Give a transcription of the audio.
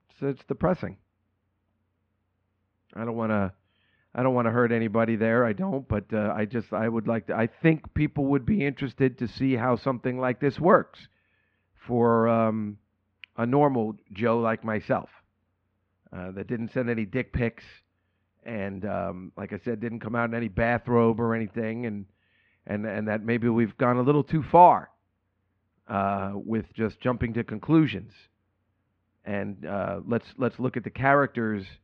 so it's depressing i don't want to i don't want to hurt anybody there i don't but uh, i just i would like to, i think people would be interested to see how something like this works for um, a normal Joe like myself uh, that didn't send any dick pics and, um, like I said, didn't come out in any bathrobe or anything and and, and that maybe we've gone a little too far uh, with just jumping to conclusions and uh, let's let's look at the characters